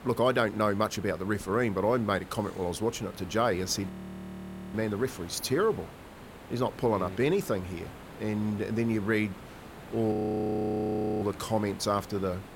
look, I don't know much about the refereeing, but I made a comment while I was watching it to Jay, and said, "Man, the referee's terrible. He's not pulling yeah. up anything here." And, and then you read all the comments after the